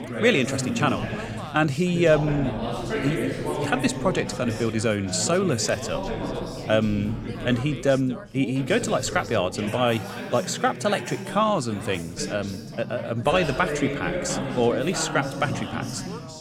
Really interesting channel, and he, um, he he had this project to kind of build his own solar setup, um, and he'd um, he'd go to like scrapyards and buy like scrapped electric cars and things, um, and buy the battery packs or at least scrapped battery packs,